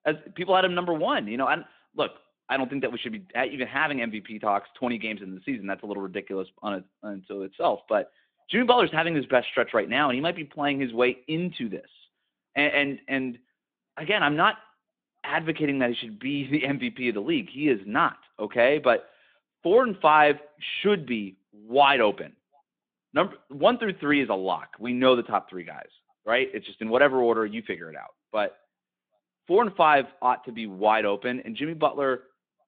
as people had him number one. You know, and look. I don't think that we should be even having MVP talks. Twenty games in the season—that's a little ridiculous on, it, on its own. But Jimmy Butler's having his best stretch right now, and he might be playing his way into this. And, and and again, I'm not advocating that he should be the MVP of the league. He is not okay. But four and five should be wide open. Number one through three is a lock. We know the top three guys, right? It's just in whatever order you figure it out. But four and five ought to be wide open, and Jimmy Butler.